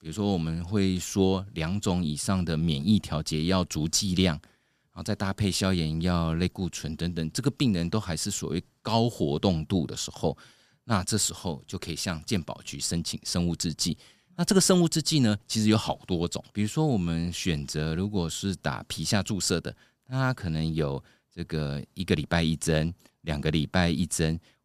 如说，我们会说两种以上的免疫调节药足剂量，然后再搭配消炎药、类固醇等等，这个病人都还是所谓高活动度的时候。那这时候就可以向健保局申请生物制剂。那这个生物制剂呢，其实有好多种，比如说我们选择如果是打皮下注射的，那它可能有这个一个礼拜一针、两个礼拜一针